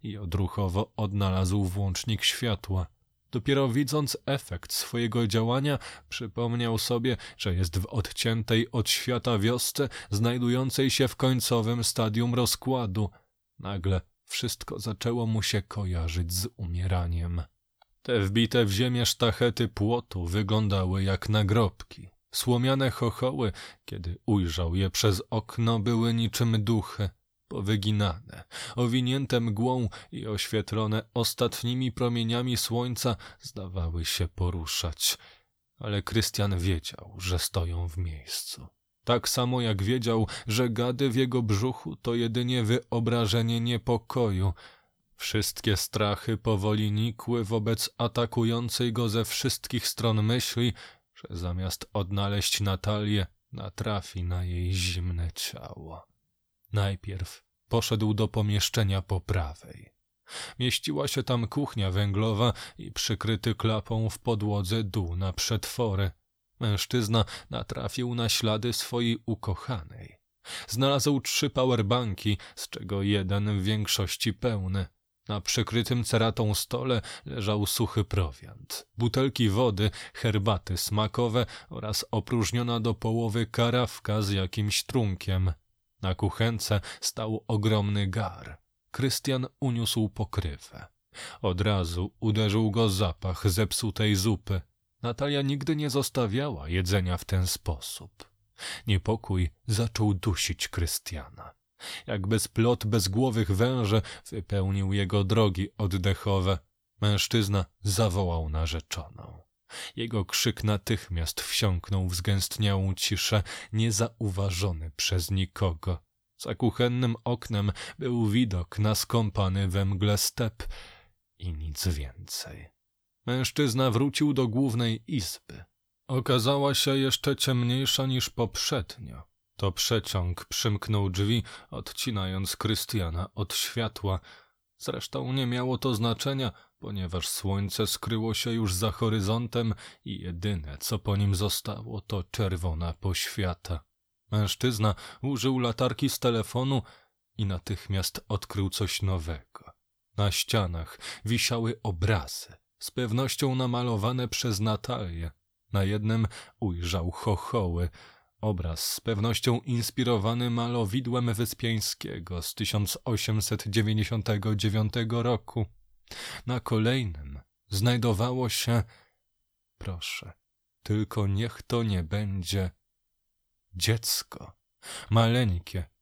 i odruchowo odnalazł włącznik światła. Dopiero widząc efekt swojego działania, przypomniał sobie, że jest w odciętej od świata wiosce, znajdującej się w końcowym stadium rozkładu. Nagle wszystko zaczęło mu się kojarzyć z umieraniem. Te wbite w ziemię sztachety płotu wyglądały jak nagrobki. Słomiane chochoły, kiedy ujrzał je przez okno, były niczym duchy, powyginane, owinięte mgłą i oświetlone ostatnimi promieniami słońca, zdawały się poruszać. Ale Krystian wiedział, że stoją w miejscu. Tak samo jak wiedział, że gady w jego brzuchu to jedynie wyobrażenie niepokoju, Wszystkie strachy powoli nikły wobec atakującej go ze wszystkich stron myśli, że zamiast odnaleźć Natalię, natrafi na jej zimne ciało. Najpierw poszedł do pomieszczenia po prawej. Mieściła się tam kuchnia węglowa i przykryty klapą w podłodze dół na przetwory. Mężczyzna natrafił na ślady swojej ukochanej. Znalazł trzy powerbanki, z czego jeden w większości pełny. Na przykrytym ceratą stole leżał suchy prowiant, butelki wody, herbaty smakowe oraz opróżniona do połowy karawka z jakimś trunkiem. Na kuchence stał ogromny gar. Krystian uniósł pokrywę. Od razu uderzył go zapach zepsutej zupy. Natalia nigdy nie zostawiała jedzenia w ten sposób. Niepokój zaczął dusić Krystiana. Jak bez bezgłowych węże wypełnił jego drogi oddechowe, mężczyzna zawołał narzeczoną. Jego krzyk natychmiast wsiąknął w zgęstniałą ciszę, niezauważony przez nikogo. Za kuchennym oknem był widok na skąpany we mgle step i nic więcej. Mężczyzna wrócił do głównej izby. Okazała się jeszcze ciemniejsza niż poprzednio. To przeciąg przymknął drzwi, odcinając Krystiana od światła. Zresztą nie miało to znaczenia, ponieważ słońce skryło się już za horyzontem, i jedyne co po nim zostało, to czerwona poświata. Mężczyzna użył latarki z telefonu i natychmiast odkrył coś nowego. Na ścianach wisiały obrazy, z pewnością namalowane przez Natalię. Na jednym ujrzał chochoły. Obraz z pewnością inspirowany malowidłem wyspieńskiego z 1899 roku. Na kolejnym znajdowało się, proszę, tylko niech to nie będzie, dziecko, maleńkie,